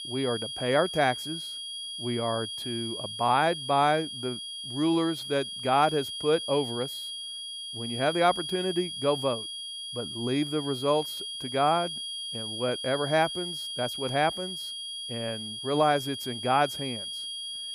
we are to pay our taxes we are to abide by the rulers that god has put over us. When you have the opportunity, go vote. But leave the results to God, and whatever happens, that's what happens. And realize it's in God's hands.